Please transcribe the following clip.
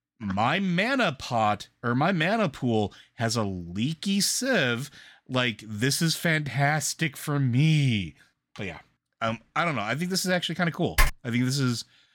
my mana pot or my mana pool has a leaky sieve like this is fantastic for me but yeah Um, i don't know i think this is actually kind of cool i think this is